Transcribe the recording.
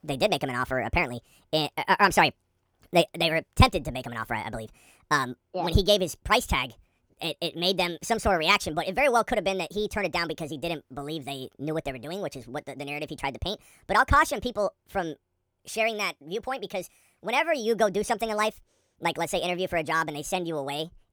They did make him an offer, apparently. It, or, or I'm sorry, they they were tempted to make him an offer. I, I believe um, yeah. when he gave his price tag. It, it made them some sort of reaction but it very well could have been that he turned it down because he didn't believe they knew what they were doing which is what the, the narrative he tried to paint but I'll caution people from sharing that viewpoint because whenever you go do something in life like let's say interview for a job and they send you away